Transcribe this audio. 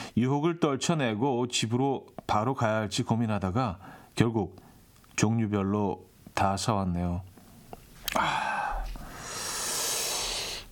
유혹을 떨쳐내고 집으로 바로 가야 할지 고민하다가 결국 종류별로 다 사왔네요. 아,